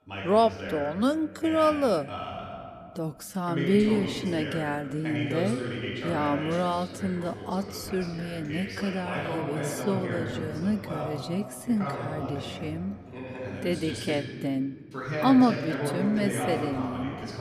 Rob da onun kralı.'' 91 yaşına geldiğinde yağmur altında at sürmeye ne kadar hevesli olacağını göreceksin kardeşim, dedi Ketlin. Ama bütün meselenin